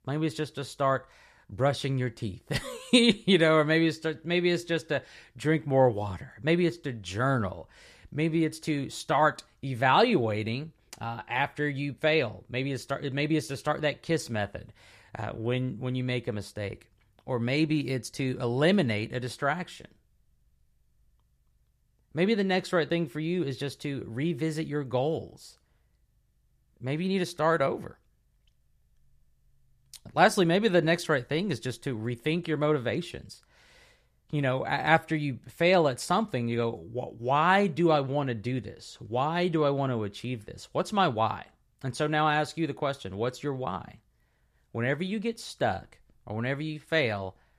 Maybe it's just to start brushing your teeth, you know, or maybe it's to, maybe it's just to drink more water. Maybe it's to journal. Maybe it's to start evaluating uh, after you fail. Maybe it's to start. Maybe it's to start that kiss method uh, when when you make a mistake, or maybe it's to eliminate a distraction. Maybe the next right thing for you is just to revisit your goals. Maybe you need to start over. Lastly, maybe the next right thing is just to rethink your motivations. You know, after you fail at something, you go, why do I want to do this? Why do I want to achieve this? What's my why? And so now I ask you the question, what's your why? Whenever you get stuck or whenever you fail,